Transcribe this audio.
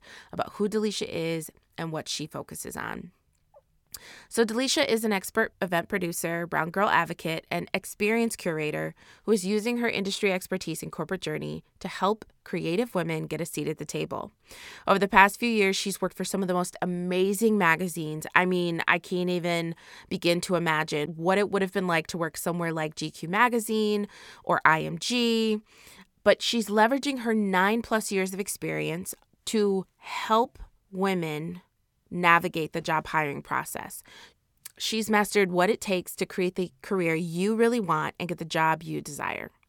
about who Delicia is and what she focuses on. So, Delisha is an expert event producer, brown girl advocate, and experienced curator who is using her industry expertise and corporate journey to help creative women get a seat at the table. Over the past few years, she's worked for some of the most amazing magazines. I mean, I can't even begin to imagine what it would have been like to work somewhere like GQ Magazine or IMG. But she's leveraging her nine plus years of experience to help women. Navigate the job hiring process. She's mastered what it takes to create the career you really want and get the job you desire.